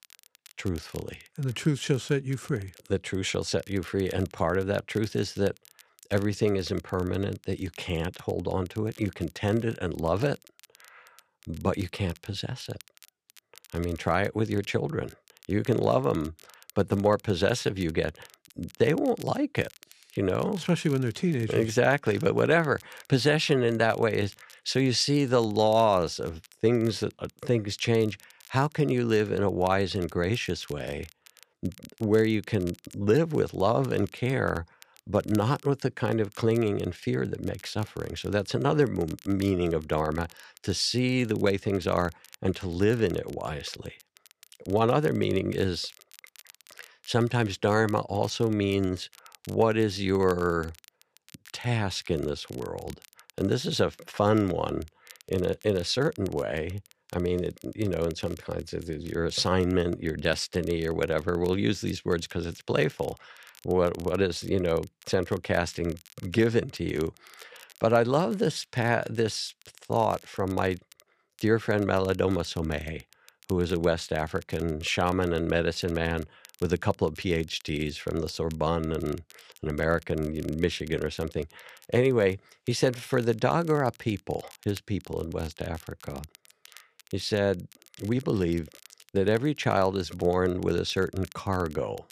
truthfully. And the truth shall set you free. The truth shall set you free. And part of that truth is that everything is impermanent that you can't hold on to it you can tend it and love it but you can't possess it i mean try it with your children you can love them but the more possessive you get they won't like it you know especially when they're teenagers exactly but whatever possession in that way is so you see the laws of things that things change how can you live in a wise and gracious way where you can live with love and care but not with the kind of clinging and fear that makes suffering. So that's another mo- meaning of dharma: to see the way things are and to live in it wisely. One other meaning is sometimes dharma also means what is your task in this world, and this is a fun one in a in a certain way. I mean, it, you know, in some kinds of your assignment, your destiny, or whatever. We'll use these words because it's playful. What, what is, you know, central casting given to you? But I love this, pa- this thought from my dear friend Maladoma Somme, who is a West African shaman and medicine man with a couple of PhDs from the Sorbonne and an American in you know, Michigan or something. Anyway, he said, "For the Dagora people, his people in West Africa." he said, "We believe that every child is born with a certain cargo."